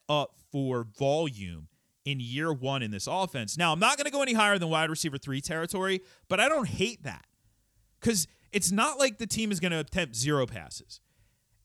up for volume. In year one in this offense. Now, I'm not going to go any higher than wide receiver three territory, but I don't hate that because it's not like the team is going to attempt zero passes.